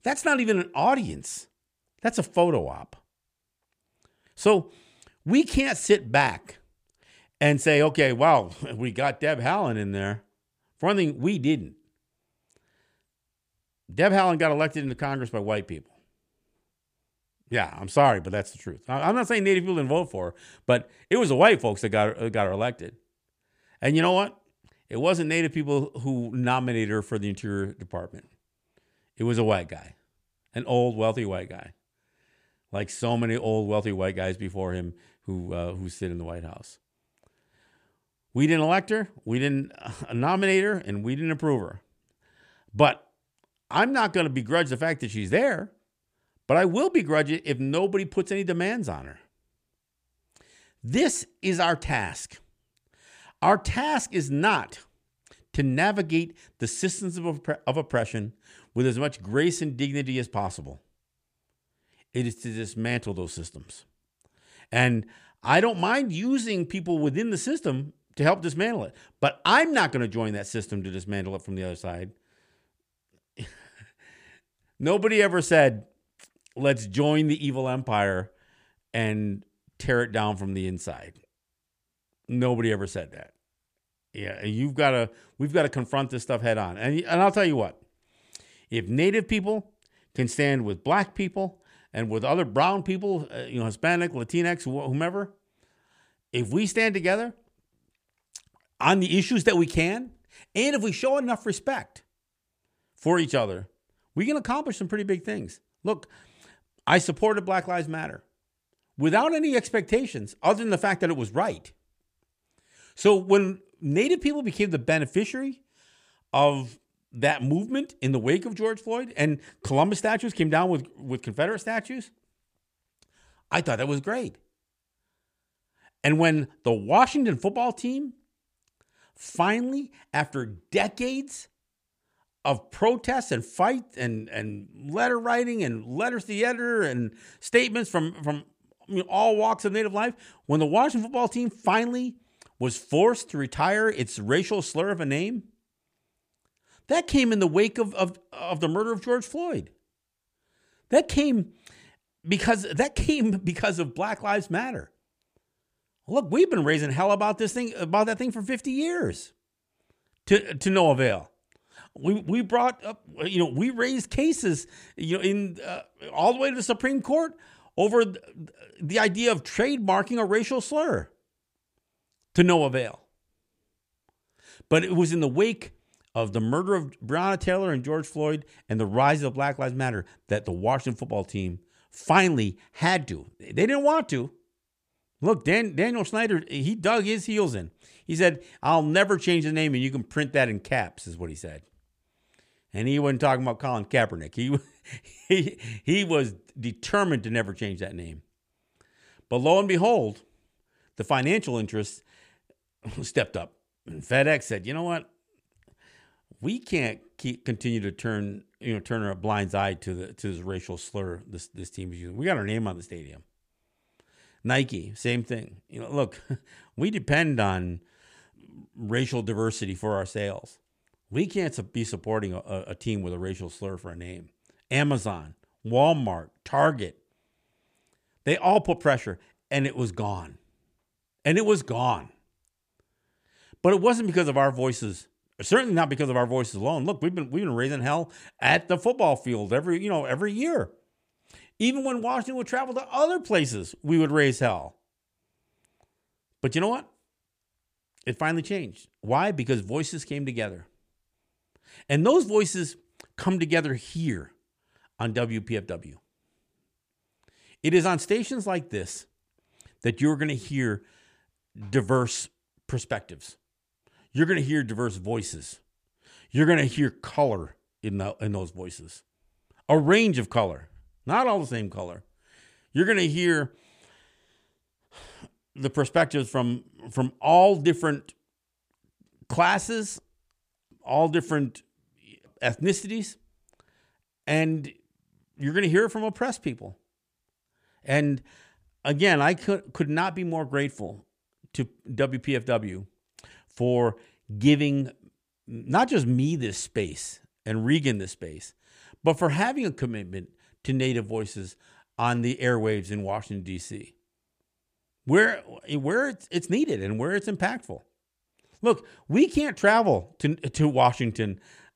That's not even an audience. That's a photo op. So we can't sit back and say, okay, well, wow, we got deb hallen in there. for one thing, we didn't. deb hallen got elected into congress by white people. yeah, i'm sorry, but that's the truth. i'm not saying native people didn't vote for her, but it was the white folks that got her, got her elected. and, you know what? it wasn't native people who nominated her for the interior department. it was a white guy, an old, wealthy white guy, like so many old, wealthy white guys before him who uh, who sit in the white house. We didn't elect her, we didn't uh, nominate her, and we didn't approve her. But I'm not gonna begrudge the fact that she's there, but I will begrudge it if nobody puts any demands on her. This is our task. Our task is not to navigate the systems of, opp- of oppression with as much grace and dignity as possible, it is to dismantle those systems. And I don't mind using people within the system to help dismantle it but i'm not going to join that system to dismantle it from the other side nobody ever said let's join the evil empire and tear it down from the inside nobody ever said that yeah and you've got to we've got to confront this stuff head on and and i'll tell you what if native people can stand with black people and with other brown people you know hispanic latinx whomever if we stand together on the issues that we can, and if we show enough respect for each other, we can accomplish some pretty big things. Look, I supported Black Lives Matter without any expectations other than the fact that it was right. So when Native people became the beneficiary of that movement in the wake of George Floyd and Columbus statues came down with, with Confederate statues, I thought that was great. And when the Washington football team finally after decades of protests and fights and, and letter writing and letters to the editor and statements from from all walks of native life when the washington football team finally was forced to retire its racial slur of a name that came in the wake of of, of the murder of george floyd that came because that came because of black lives matter Look, we've been raising hell about this thing, about that thing for 50 years to, to no avail. We, we brought up, you know, we raised cases, you know, in uh, all the way to the Supreme Court over th- the idea of trademarking a racial slur to no avail. But it was in the wake of the murder of Breonna Taylor and George Floyd and the rise of Black Lives Matter that the Washington football team finally had to. They, they didn't want to. Look, Dan, Daniel Schneider, he dug his heels in. He said, "I'll never change the name, and you can print that in caps," is what he said. And he wasn't talking about Colin Kaepernick. He he, he was determined to never change that name. But lo and behold, the financial interests stepped up, and FedEx said, "You know what? We can't keep continue to turn you know turn a blind eye to the to this racial slur this, this team is using. We got our name on the stadium." Nike, same thing. You know, look, we depend on racial diversity for our sales. We can't be supporting a, a team with a racial slur for a name. Amazon, Walmart, Target. They all put pressure and it was gone. And it was gone. But it wasn't because of our voices. Certainly not because of our voices alone. Look, we've been we've been raising hell at the football field every, you know, every year. Even when Washington would travel to other places, we would raise hell. But you know what? It finally changed. Why? Because voices came together. And those voices come together here on WPFW. It is on stations like this that you're going to hear diverse perspectives, you're going to hear diverse voices, you're going to hear color in, the, in those voices, a range of color. Not all the same color. You're gonna hear the perspectives from from all different classes, all different ethnicities, and you're gonna hear it from oppressed people. And again, I could could not be more grateful to WPFW for giving not just me this space and Regan this space, but for having a commitment. To native voices on the airwaves in Washington D.C., where where it's needed and where it's impactful. Look, we can't travel to, to Washington.